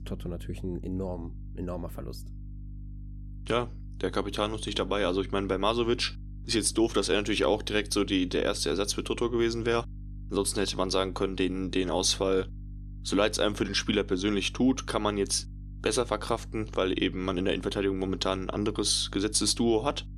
Toto natürlich ein enorm, enormer Verlust. Ja, der Kapitän muss nicht dabei, also ich meine bei Masovic... Ist jetzt doof, dass er natürlich auch direkt so die, der erste Ersatz für Toto gewesen wäre. Ansonsten hätte man sagen können, den, den Ausfall, so leid es einem für den Spieler persönlich tut, kann man jetzt besser verkraften, weil eben man in der Innenverteidigung momentan ein anderes Gesetzesduo hat